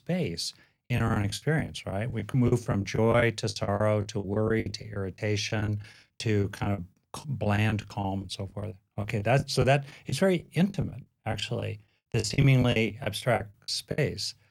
in our own experience right we move from joy to sorrow to worry to irritation to kind of bland calm and so forth okay that's so that it's very intimate actually the seemingly abstract space